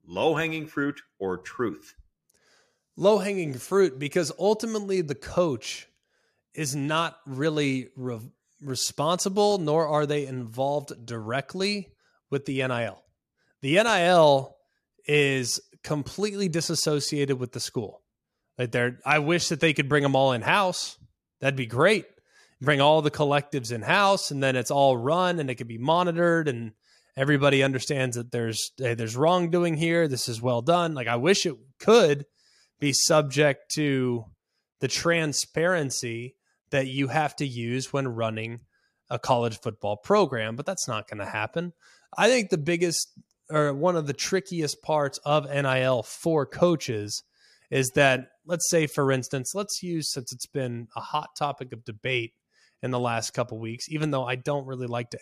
low hanging fruit or truth. Low hanging fruit because ultimately the coach is not really re- responsible, nor are they involved directly with the NIL. The NIL is completely disassociated with the school. Like there, I wish that they could bring them all in house. That'd be great. Bring all the collectives in house, and then it's all run, and it could be monitored and. Everybody understands that there's hey, there's wrongdoing here. This is well done. Like I wish it could be subject to the transparency that you have to use when running a college football program, but that's not going to happen. I think the biggest or one of the trickiest parts of NIL for coaches is that let's say for instance, let's use since it's been a hot topic of debate. In the last couple weeks, even though I don't really like to